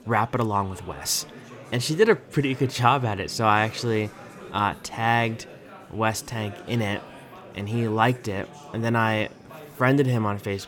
rap it along with Wes." And she did a pretty good job at it. So I actually uh, tagged West Tank in it. And he liked it, and then I friended him on